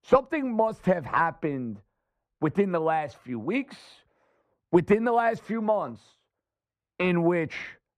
Something must have happened within the last few weeks within the last few months in which